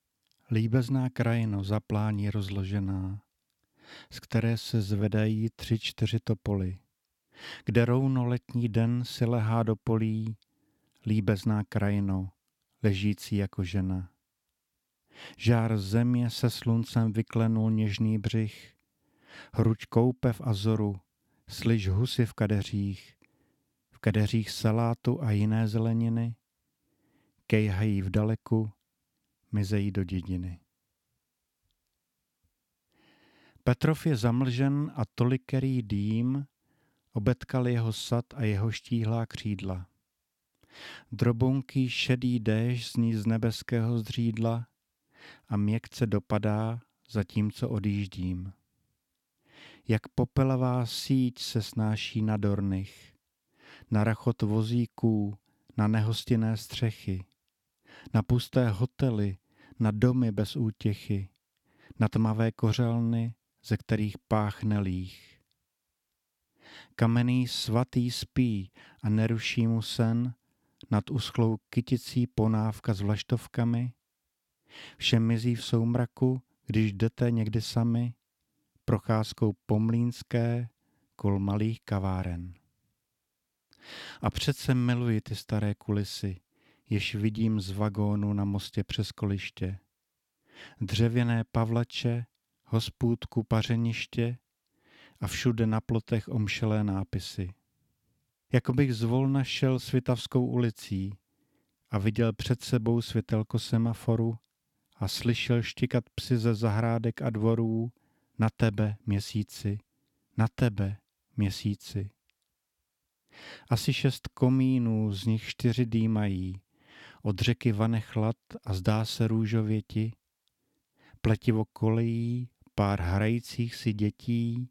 Líbezná krajino zaplání rozložená, z které se zvedají tři čtyři topoly, kde rouno letní den si lehá do polí, líbezná krajino ležící jako žena. Žár země se sluncem vyklenul něžný břich, hruč koupe v azoru Slyš husy v kadeřích, v kadeřích salátu a jiné zeleniny, kejhají v daleku, mizejí do dědiny. Petrov je zamlžen a tolikerý dým obetkal jeho sad a jeho štíhlá křídla. Drobunký šedý déš zní z nebeského zřídla a měkce dopadá zatímco odjíždím jak popelavá síť se snáší na dorných, na rachot vozíků, na nehostinné střechy, na pusté hotely, na domy bez útěchy, na tmavé kořelny, ze kterých páchne lích. Kamený svatý spí a neruší mu sen nad uschlou kyticí ponávka s vlaštovkami. Vše mizí v soumraku, když jdete někdy sami procházkou pomlínské kol malých kaváren. A přece miluji ty staré kulisy, jež vidím z vagónu na mostě přes koliště. Dřevěné pavlače, hospůdku pařeniště a všude na plotech omšelé nápisy. Jako bych zvolna šel Svitavskou ulicí a viděl před sebou světelko semaforu a slyšel štikat psy ze zahrádek a dvorů na tebe, měsíci, na tebe, měsíci. Asi šest komínů, z nich čtyři dýmají, od řeky vane chlad a zdá se růžověti, pletivo kolejí, pár hrajících si dětí,